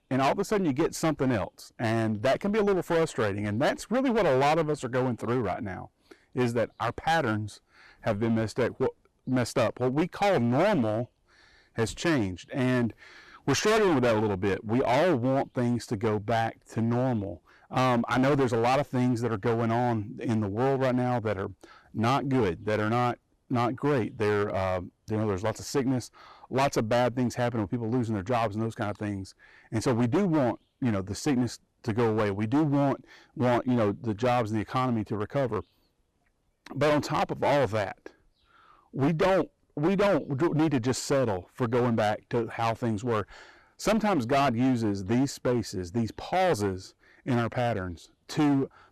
and all of a sudden you get something else. And that can be a little frustrating, and that's really what a lot of us are going through right now is that our patterns have been messed up, messed up. What we call normal has changed and we're struggling with that a little bit. We all want things to go back to normal. Um, I know there's a lot of things that are going on in the world right now that are not good, that are not not great. There, uh, you know, there's lots of sickness, lots of bad things happening, people losing their jobs, and those kind of things. And so we do want, you know, the sickness to go away. We do want want, you know, the jobs and the economy to recover. But on top of all of that, we don't. We don't need to just settle for going back to how things were. Sometimes God uses these spaces, these pauses in our patterns, to